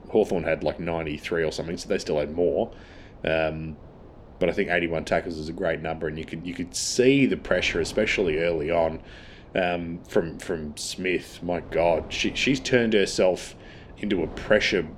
Hawthorne had like 93 or something, so they still had more. Um, but i think 81 tackles is a great number and you could you could see the pressure especially early on um from from smith my god she she's turned herself into a pressure